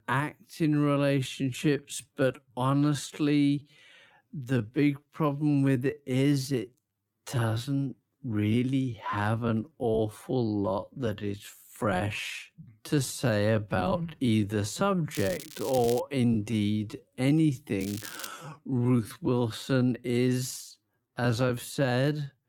act in relationships but honestly the big problem with it is it doesn't really have an awful lot that is fresh to say about mm-hmm. either subject or indeed anything ruth wilson is as i've said